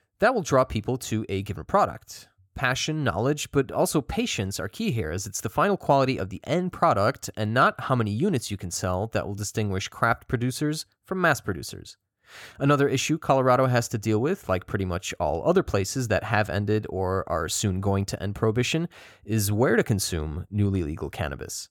that will draw people to a given product. Passion, knowledge, but also patience are key here, as it's the final quality of the end product and not how many units you can sell that will distinguish craft producers from mass producers. Another issue Colorado has to deal with, like pretty much all other places that have ended or are soon going to end prohibition, is where to consume newly legal cannabis.